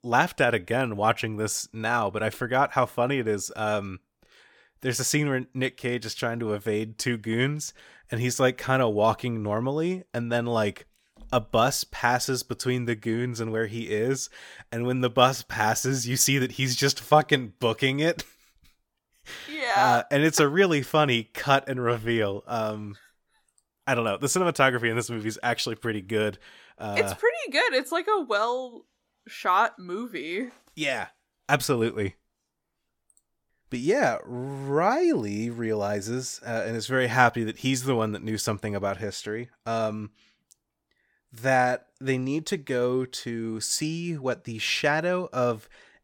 laughed at again watching this now, but I forgot how funny it is. Um, there's a scene where Nick Cage is trying to evade two goons. And he's like kind of walking normally, and then like a bus passes between the goons and where he is. And when the bus passes, you see that he's just fucking booking it. Yeah. Uh, and it's a really funny cut and reveal. Um, I don't know. The cinematography in this movie is actually pretty good. Uh, it's pretty good. It's like a well shot movie. Yeah. Absolutely. But yeah, Riley realizes uh, and is very happy that he's the one that knew something about history. Um, that they need to go to see what the shadow of